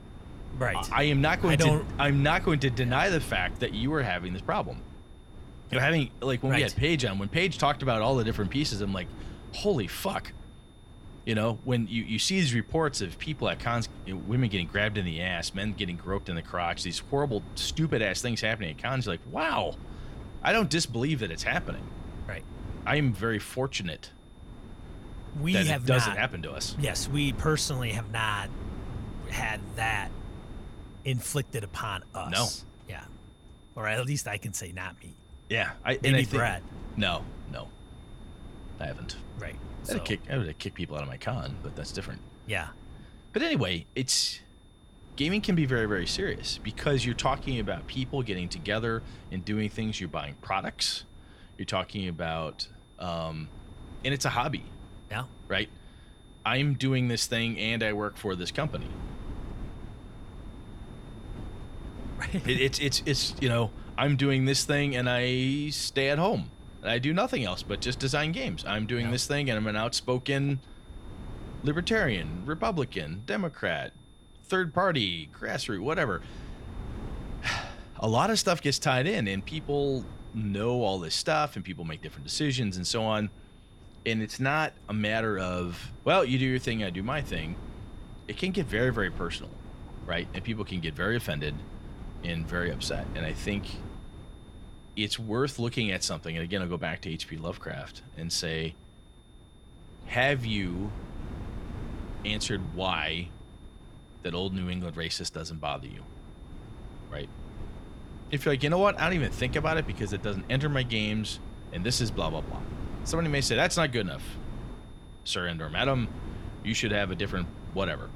Right. I, I am not going don't, to. I'm not going to deny yeah. the fact that you are having this problem. You know, having like when right. we had Paige on, when Paige talked about all the different pieces, I'm like, holy fuck. You know, when you, you see these reports of people at cons, women getting grabbed in the ass, men getting groped in the crotch, these horrible, stupid ass things happening at cons, you're like, wow, I don't disbelieve that it's happening. Right. I am very fortunate we that have it doesn't not, happen to us. Yes. We personally have not had that inflicted upon us. No. Yeah. Or at least I can say, not me. Yeah, any threat? No, no, I haven't. Right, I would kick kick people out of my con, but that's different. Yeah, but anyway, it's gaming can be very, very serious because you're talking about people getting together and doing things. You're buying products. You're talking about, um, and it's a hobby. Yeah, right. I'm doing this thing, and I work for this company. Right. It's it's it's you know I'm doing this thing and I stay at home and I do nothing else but just design games. I'm doing no. this thing and I'm an outspoken libertarian, Republican, Democrat, third party, grassroots, whatever. a lot of stuff gets tied in, and people know all this stuff, and people make different decisions, and so on. And it's not a matter of well, you do your thing, I do my thing. It can get very very personal, right? And people can get very offended and very upset and i think it's worth looking at something and again i'll go back to hp lovecraft and say have you answered why that old new england racist doesn't bother you right if you're like you know what i don't even think about it because it doesn't enter my games and this is blah blah blah somebody may say that's not good enough sir and or madam you should have a different whatever